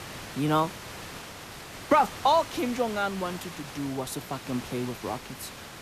You know? Bruv, all Kim Jong un wanted to do was to fucking play with rockets.